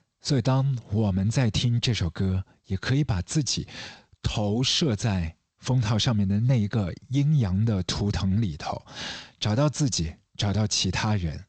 所以，当我们在听这首歌，也可以把自己投射在风套上面的那一个阴阳的图腾里头，找到自己，找到其他人